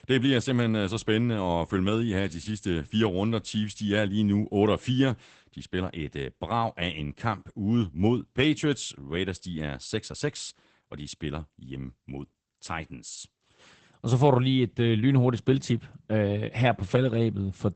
Det bliver simpelthen så spændende at følge med i her de sidste fire runder. Chiefs, de er lige nu 8-4. De spiller et øh, brag af en kamp ude mod Patriots. Raiders, de er 6-6, og, og de spiller hjemme mod Titans. Og så får du lige et øh, lynhurtigt spiltip øh, her på for